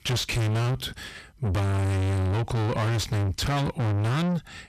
just came out by a local artist named Tal Ornan